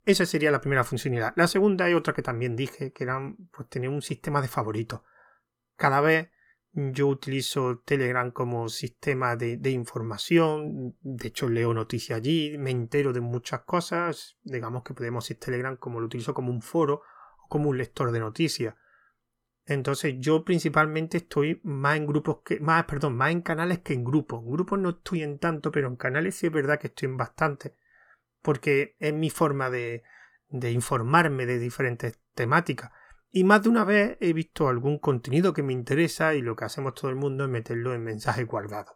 esa sería la primera funcionalidad la segunda y otra que también dije que era pues tener un sistema de favoritos. cada vez yo utilizo Telegram como sistema de, de información, de hecho leo noticias allí, me entero de muchas cosas, digamos que podemos ir Telegram como lo utilizo como un foro o como un lector de noticias. Entonces, yo principalmente estoy más en grupos que más perdón, más en canales que en grupos. En grupos no estoy en tanto, pero en canales sí es verdad que estoy en bastante, porque es mi forma de, de informarme de diferentes temáticas. Y más de una vez he visto algún contenido que me interesa y lo que hacemos todo el mundo es meterlo en mensajes